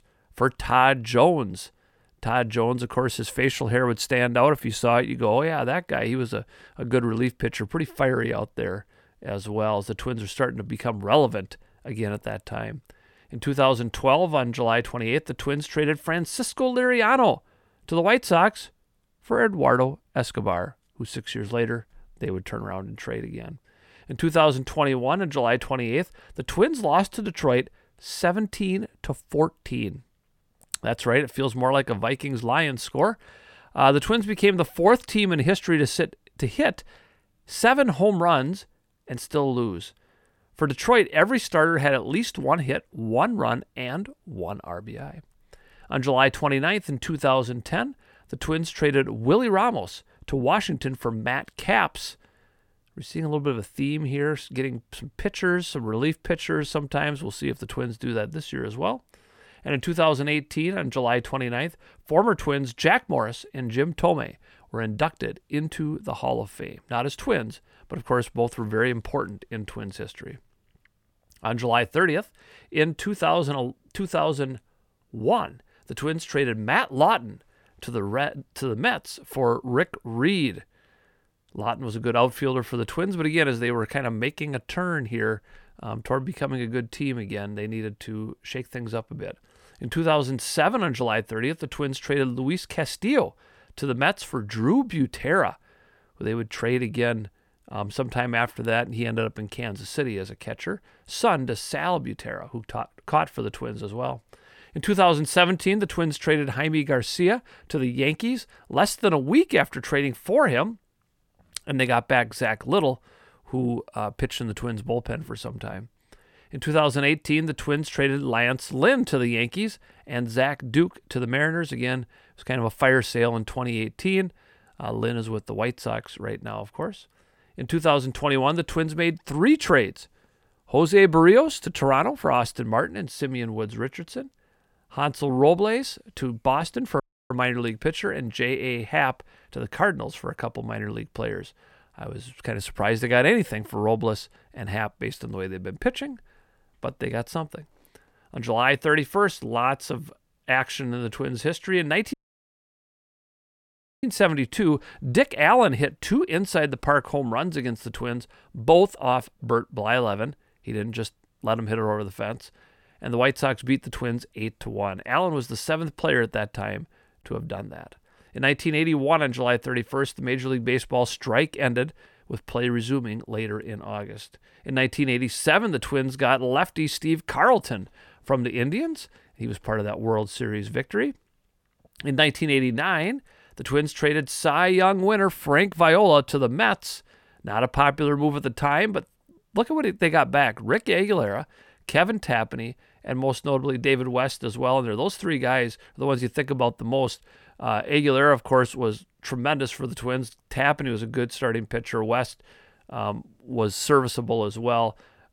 for todd jones todd jones of course his facial hair would stand out if you saw it you go oh yeah that guy he was a, a good relief pitcher pretty fiery out there as well as the twins are starting to become relevant again at that time in 2012 on july 28th the twins traded francisco liriano to the white sox for eduardo escobar who six years later they would turn around and trade again in 2021 on july 28th the twins lost to detroit 17 to 14 that's right, it feels more like a Vikings-Lions score. Uh, the Twins became the fourth team in history to sit to hit seven home runs and still lose. For Detroit, every starter had at least one hit, one run, and one RBI. On July 29th in 2010, the Twins traded Willie Ramos to Washington for Matt Caps. We're seeing a little bit of a theme here, getting some pitchers, some relief pitchers sometimes. We'll see if the Twins do that this year as well. And in 2018, on July 29th, former twins Jack Morris and Jim Tomey were inducted into the Hall of Fame, not as twins, but of course both were very important in twins' history. On July 30th, in 2000, 2001, the twins traded Matt Lawton to the, Red, to the Mets for Rick Reed. Lawton was a good outfielder for the twins, but again as they were kind of making a turn here um, toward becoming a good team again, they needed to shake things up a bit. In 2007, on July 30th, the Twins traded Luis Castillo to the Mets for Drew Butera. Who they would trade again um, sometime after that, and he ended up in Kansas City as a catcher, son to Sal Butera, who taught, caught for the Twins as well. In 2017, the Twins traded Jaime Garcia to the Yankees less than a week after trading for him, and they got back Zach Little, who uh, pitched in the Twins' bullpen for some time. In 2018, the Twins traded Lance Lynn to the Yankees and Zach Duke to the Mariners. Again, it was kind of a fire sale in 2018. Uh, Lynn is with the White Sox right now, of course. In 2021, the Twins made three trades Jose Barrios to Toronto for Austin Martin and Simeon Woods Richardson. Hansel Robles to Boston for a minor league pitcher, and J.A. Happ to the Cardinals for a couple minor league players. I was kind of surprised they got anything for Robles and Happ based on the way they've been pitching. But they got something. On July 31st, lots of action in the Twins' history. In 1972, Dick Allen hit two inside-the-park home runs against the Twins, both off Bert Blyleven. He didn't just let him hit it over the fence. And the White Sox beat the Twins 8 to 1. Allen was the seventh player at that time to have done that. In 1981, on July 31st, the Major League Baseball strike ended, with play resuming later in August. In 1987, the Twins got lefty Steve Carlton. From the Indians. He was part of that World Series victory. In 1989, the Twins traded Cy Young winner Frank Viola to the Mets. Not a popular move at the time, but look at what they got back. Rick Aguilera, Kevin Tapany, and most notably David West as well. And those three guys are the ones you think about the most. Uh, Aguilera, of course, was tremendous for the Twins. Tappany was a good starting pitcher. West um, was serviceable as well.